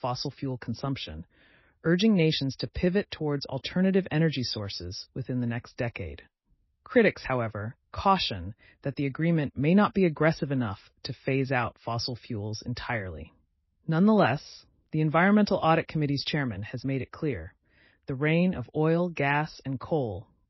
fuel consumption, urging nations to pivot towards alternative energy sources within the next decade. Critics, however, caution that the agreement may not be aggressive enough to phase out fossil fuels entirely. Nonetheless, the Environmental Audit Committee's chairman has made it clear the reign of oil, gas, and coal